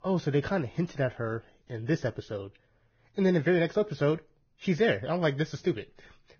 oh, so they kind of hinted at her in this episode. And then the very next episode, she's there. I'm like, this is stupid. Yeah.